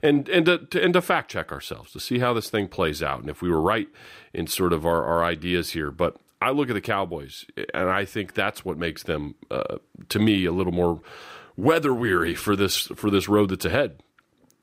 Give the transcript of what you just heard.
and, and, to, to, and to fact check ourselves to see how this thing plays out and if we were right in sort of our, our ideas here. But I look at the Cowboys, and I think that's what makes them, uh, to me, a little more weather-weary for this, for this road that's ahead.